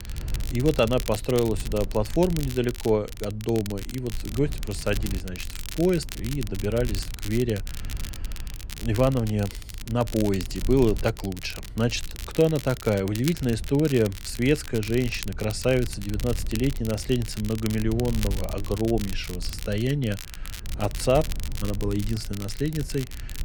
И вот она построила сюда платформу недалеко от дома, и вот гости просто садились, значит, в поезд и добирались к Вере Ивановне на поезде, было так лучше. Значит, кто она такая? Удивительная история, светская женщина, красавица, 19-летняя наследница многомиллионного, огромнейшего состояния отца, она была единственной наследницей,